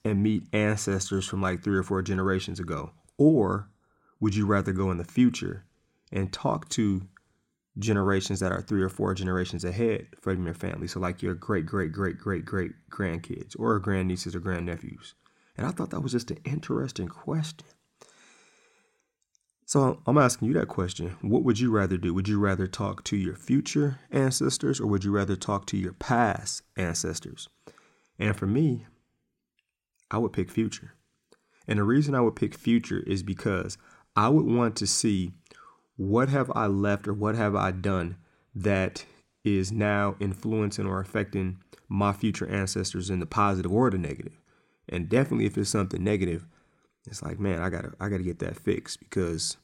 and meet ancestors from like three or four generations ago? Or would you rather go in the future and talk to Generations that are three or four generations ahead from your family. So, like your great, great, great, great, great grandkids or grandnieces or grandnephews. And I thought that was just an interesting question. So, I'm asking you that question. What would you rather do? Would you rather talk to your future ancestors or would you rather talk to your past ancestors? And for me, I would pick future. And the reason I would pick future is because I would want to see. What have I left or what have I done that is now influencing or affecting my future ancestors in the positive or the negative? And definitely if it's something negative, it's like, man, I gotta, I gotta get that fixed because